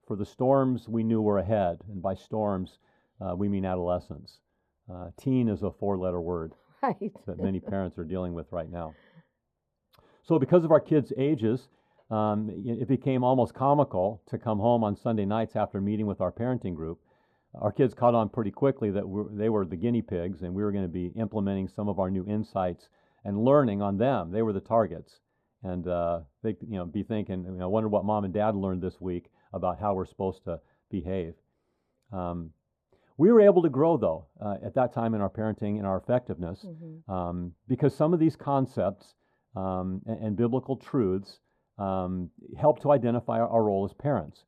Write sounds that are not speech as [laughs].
for the storms we knew were ahead. And by storms, uh, we mean adolescence. Uh, teen is a four letter word right. [laughs] that many parents are dealing with right now. So, because of our kids' ages, um, it became almost comical to come home on Sunday nights after meeting with our parenting group. Our kids caught on pretty quickly that we're, they were the guinea pigs and we were going to be implementing some of our new insights and learning on them, they were the targets. And uh, they, you know, be thinking. I you know, wonder what mom and dad learned this week about how we're supposed to behave. Um, we were able to grow, though, uh, at that time in our parenting and our effectiveness, mm-hmm. um, because some of these concepts um, and, and biblical truths um, helped to identify our role as parents.